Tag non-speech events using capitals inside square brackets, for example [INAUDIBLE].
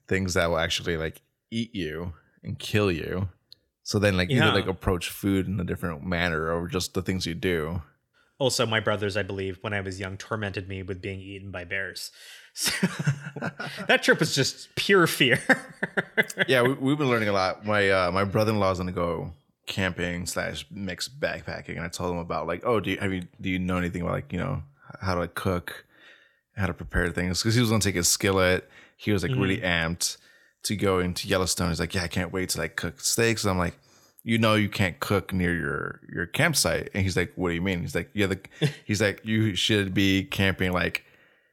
things that will actually like eat you and kill you. So then like you yeah. like approach food in a different manner or just the things you do. Also, my brothers, I believe, when I was young, tormented me with being eaten by bears. So, [LAUGHS] that trip was just pure fear. [LAUGHS] yeah, we, we've been learning a lot. My uh, my brother-in-law is going to go camping slash mixed backpacking, and I told him about like, oh, do you, have you do you know anything about like, you know, how to like, cook, how to prepare things? Because he was going to take a skillet. He was like mm. really amped to go into Yellowstone. He's like, yeah, I can't wait to like cook steaks. And I'm like. You know you can't cook near your your campsite, and he's like, "What do you mean?" He's like, "Yeah, the he's like you should be camping like